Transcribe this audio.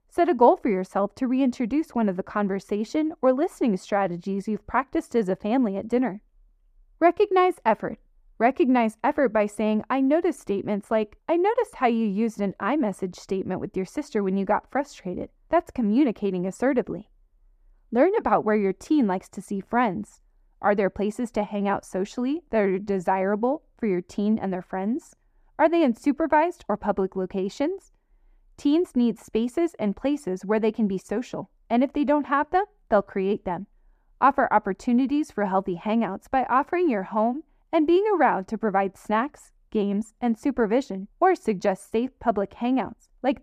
Set a goal for yourself to reintroduce one of the conversation or listening strategies you've practiced as a family at dinner. Recognize effort. Recognize effort by saying, I noticed statements like, I noticed how you used an iMessage statement with your sister when you got frustrated. That's communicating assertively. Learn about where your teen likes to see friends. Are there places to hang out socially that are desirable for your teen and their friends? Are they in supervised or public locations? Teens need spaces and places where they can be social, and if they don't have them, they'll create them. Offer opportunities for healthy hangouts by offering your home and being around to provide snacks, games, and supervision, or suggest safe public hangouts like